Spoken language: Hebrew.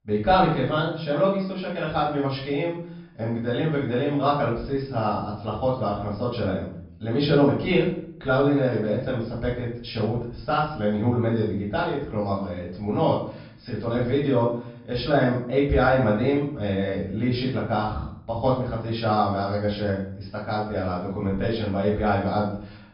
בעיקר מכיוון שהם לא גייסו שקל אחד ממשקיעים, הם גדלים וגדלים רק על בסיס ההצלחות וההכנסות שלהם. למי שלא מכיר, Cloudinary בעצם מספקת שירות SAS לניהול מדיה דיגיטלית, כלומר, תמונות, סרטוני וידאו, יש להם API מדהים, לי אישית לקח פחות מחצי שעה מהרגע שהסתכלתי על הדוקומנטיישן ב-API ועד